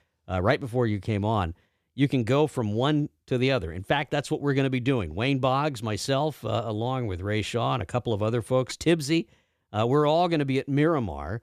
uh right before you came on you can go from one to the other in fact that's what we're going to be doing wayne boggs myself uh, along with ray shaw and a couple of other folks tibsy uh, we're all going to be at miramar